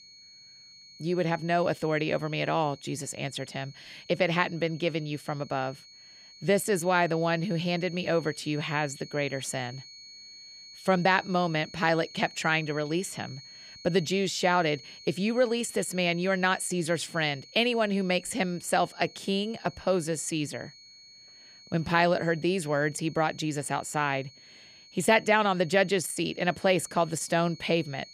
You would have no authority over me at all, Jesus answered him, if it hadn't been given you from above. This is why the one who handed me over to you has the greater sin. From that moment, Pilate kept trying to release him. But the Jews shouted, If you release this man, you are not Caesar's friend. Anyone who makes himself a king opposes Caesar when pilate heard these words he brought jesus outside he sat down on the judge's seat in a place called the stone pavement